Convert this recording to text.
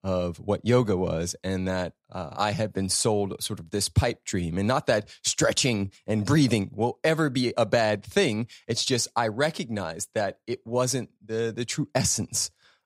Of what yoga was, and that uh, I had been sold sort of this pipe dream. And not that stretching and breathing will ever be a bad thing, it's just I recognized that it wasn't the, the true essence